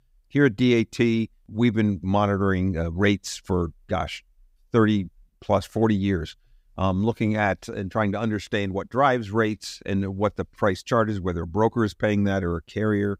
Here at DAT, We've been monitoring uh, rates for, gosh, 30 plus, 40 years, um, looking at and trying to understand what drives rates and what the price chart is, whether a broker is paying that or a carrier